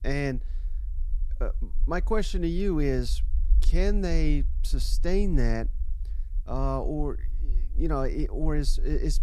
And uh, my question to you is can they sustain that uh, or. You know, or is is